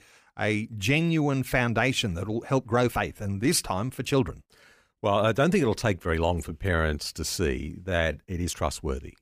a genuine foundation that will help grow faith, and this time for children. Well, I don't think it'll take very long for parents to see that it is trustworthy,